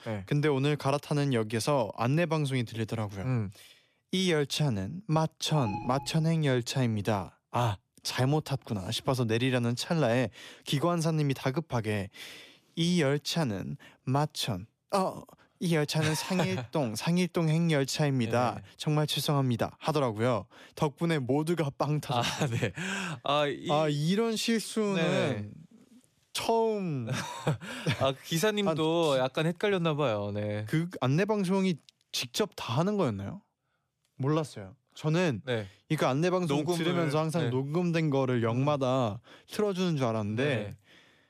근데 오늘 갈아타는 역에서 안내방송이 들리더라고요. 음. 이 열차는 마천, 마천행 열차입니다. 아, 잘못 탔구나 싶어서 내리려는 찰나에 기관사님이 다급하게 이 열차는 마천, 어, 이 열차는 상일동, 상일동 행 열차입니다. 네네. 정말 죄송합니다. 하더라고요. 덕분에 모두가 빵 타졌어요. 아, 네. 아, 이... 아 이런 실수는 네네. 처음 아그 기사님도 아, 약간 헷갈렸나 봐요. 네그 안내 방송이 직접 다 하는 거였나요? 몰랐어요. 저는 이거 네. 그 안내 방송 들으면서 항상 네. 녹음된 거를 역마다 틀어주는 줄 알았는데 네.